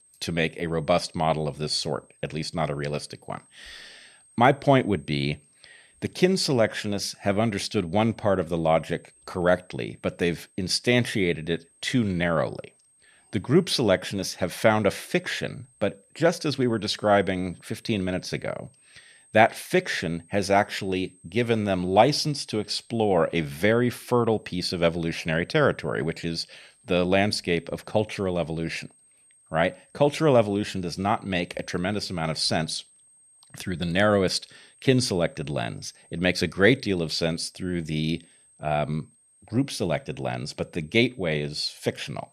to make a robust model of this sort, at least not a realistic one. My point would be the kin selectionists have understood one part of the logic correctly but they've instantiated it too narrowly the group selectionists have found a fiction but just as we were describing 15 minutes ago that fiction has actually given them license to explore a very fertile piece of evolutionary territory which is the landscape of cultural evolution right cultural evolution does not make a tremendous amount of sense through the narrowest kin selected lens. It makes a great deal of sense through the um, group selected lens, but the gateway is fictional.